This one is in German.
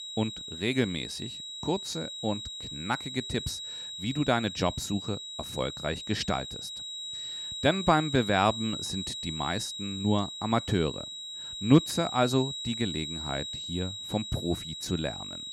und regelmäßig Kurze und knackige Tipps, wie du deine Jobsuche erfolgreich gestaltest. Denn beim Bewerben sind die meisten nur Amateure. Nutze also die Gelegenheit hier vom Profi zu lernen.